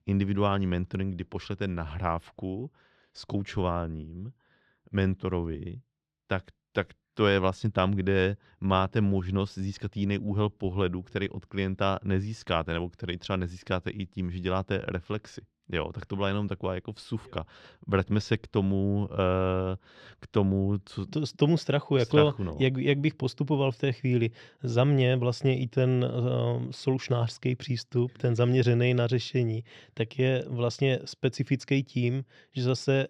individuální mentoring, kdy pošlete nahrávku s koučováním mentorovi, tak, tak to je vlastně tam, kde máte možnost získat jiný úhel pohledu, který od klienta nezískáte, nebo který třeba nezískáte i tím, že děláte reflexy. Jo, tak to byla jenom taková jako vsuvka. Vraťme se k tomu, k tomu, co tomu strachu, strachu jako, no. jak, jak bych postupoval v té chvíli. Za mě vlastně i ten um, solušnářský přístup, ten zaměřený na řešení, tak je vlastně specifický tím, že zase